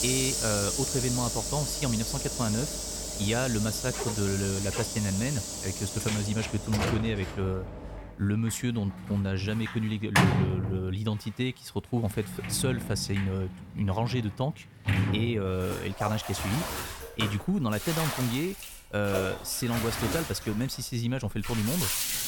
Et euh, autre événement important aussi, en 1989, il y a le massacre de la place Tiananmen avec cette fameuse image que tout le monde connaît avec le, le monsieur dont on n'a jamais connu l'identité qui se retrouve en fait seul face à une, une rangée de tanks et, euh, et le carnage qui a suivi. Et du coup, dans la tête d'Hong congé euh, c'est l'angoisse totale parce que même si ces images ont fait le tour du monde,